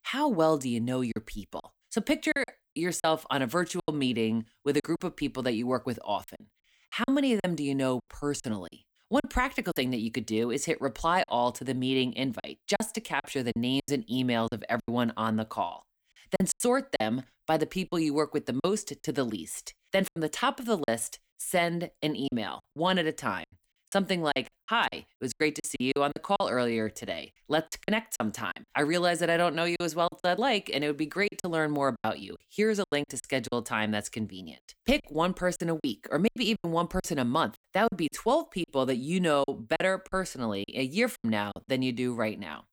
How well do you know your people? So picture yourself on a virtual meeting with a group of people that you work with often. How many of them do you know personally? One practical thing that you could do is hit reply all to the meeting invite just to capture the names and emails of everyone on the call. Then sort them by the people you work with the most to the least. Then from the top of the list, send an email one at a time. Something like, hi, it was great to see you on the call earlier today. Let's connect sometime. I realize that I don't know you as well as I'd like, and it would be great to learn more about you. Here's a link to schedule a time that's convenient. Pick one person a week, or maybe even one person a month. That would be 12 people that you know better personally a year from now than you do right now.